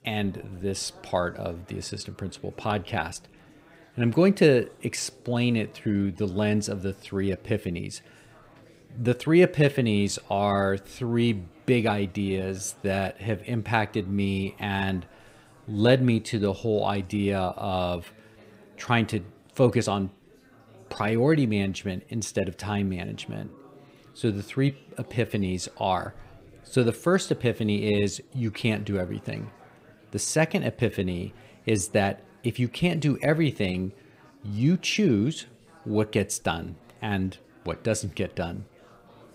end this part of the Assistant Principal Podcast. And I'm going to explain it through the lens of the three epiphanies. The three epiphanies are three big ideas that have impacted me and led me to the whole idea of trying to focus on priority management instead of time management. So the three epiphanies are so the first epiphany is you can't do everything. The second epiphany is that. If you can't do everything, you choose what gets done and what doesn't get done.